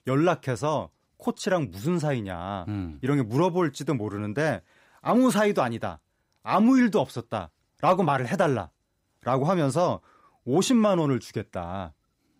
연락해서 코치랑 무슨 사이냐, 음. 이런 게 물어볼지도 모르는데, 아무 사이도 아니다. 아무 일도 없었다. 라고 말을 해달라. 라고 하면서 50만 원을 주겠다.